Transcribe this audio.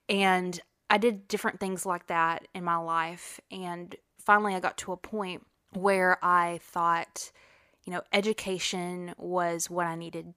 and I did different things like that in my life and finally I got to a point where I thought you know education was what I needed